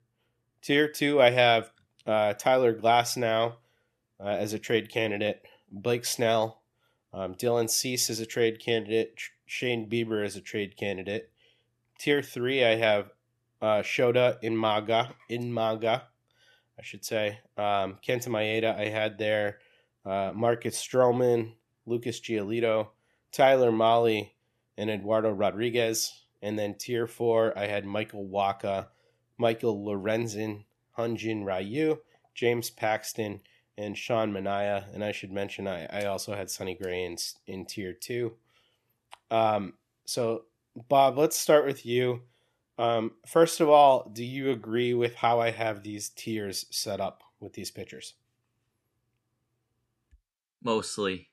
Tier two, I have uh, Tyler Glass now uh, as a trade candidate, Blake Snell. Um, Dylan Cease is a trade candidate. Tr- Shane Bieber is a trade candidate. Tier three, I have Shota uh, Shoda in Maga in Maga, I should say. Um, Kenta Maeda I had there, uh, Marcus Stroman Lucas Giolito, Tyler Molly, and Eduardo Rodriguez. And then tier four, I had Michael Waka, Michael Lorenzen, Hunjin Ryu James Paxton, and Sean Manaya and I should mention, I, I also had Sunny Gray in in tier two. Um, so Bob, let's start with you. Um, first of all, do you agree with how I have these tiers set up with these pitchers? Mostly,